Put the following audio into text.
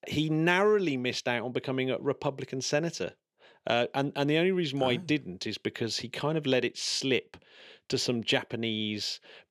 He narrowly missed out on becoming a Republican senator, uh, and and the only reason why oh. he didn't is because he kind of let it slip to some Japanese